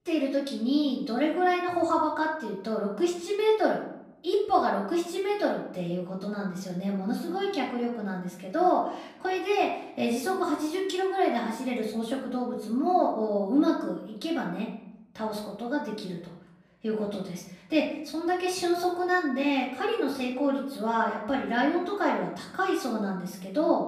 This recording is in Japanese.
いる時にどれぐらいの歩幅かっていうと6。7メートル1歩が6。7メートルっていうことなんですよね？ものすごい脚力なんですけど、これで、えー、時速80キロぐらいで走れる草食動物もうまくいけばね。倒すことができるということです。で、そんだけ瞬速なんで狩りの成功率はやっぱりライオンとかよりは高いそうなんですけど。